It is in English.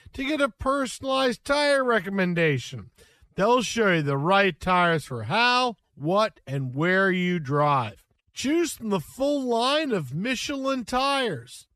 to get a personalized tire recommendation. They'll show you the right tires for how, what, and where you drive. Choose from the full line of Michelin tires.